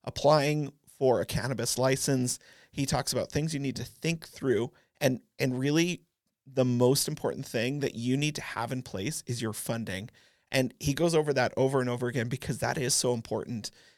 applying for a cannabis license. He talks about things you need to think through and and really. The most important thing that you need to have in place is your funding. And he goes over that over and over again because that is so important.